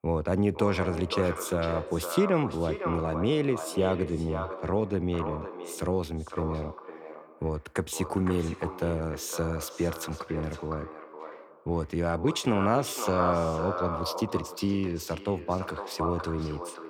Вот. Они тоже различаются по стилям. Бывают меломели с ягодами, родомели с розами, к примеру. Вот. Капсикумель – это с, с перцем, к примеру, бывает. Вот. И обычно у нас э, около 20-30 сортов в банках всего этого имеется.